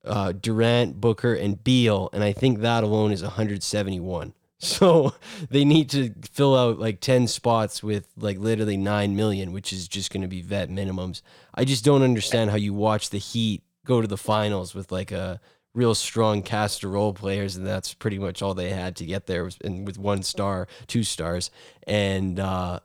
uh, durant booker and beal and i think that alone is 171 so they need to fill out like ten spots with like literally nine million, which is just going to be vet minimums. I just don't understand how you watch the Heat go to the finals with like a real strong cast of role players, and that's pretty much all they had to get there. And with one star, two stars, and uh,